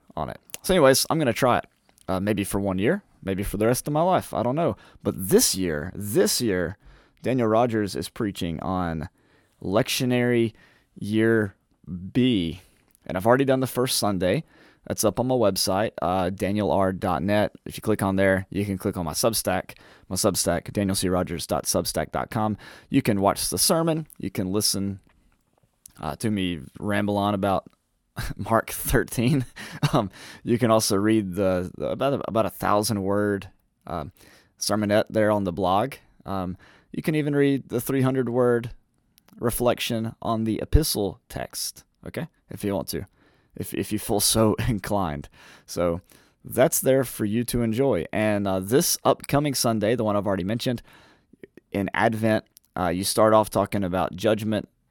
on it. So, anyways, I'm going to try it. Uh, maybe for one year, maybe for the rest of my life. I don't know. But this year, this year, Daniel Rogers is preaching on. Lectionary Year B, and I've already done the first Sunday. That's up on my website, uh, DanielR.net. If you click on there, you can click on my Substack, my Substack, DanielCRodgers.substack.com. You can watch the sermon. You can listen uh, to me ramble on about Mark thirteen. um, you can also read the, the about about a thousand word uh, sermonette there on the blog. Um, you can even read the three hundred word. Reflection on the epistle text, okay? If you want to, if, if you feel so inclined. So that's there for you to enjoy. And uh, this upcoming Sunday, the one I've already mentioned, in Advent, uh, you start off talking about judgment,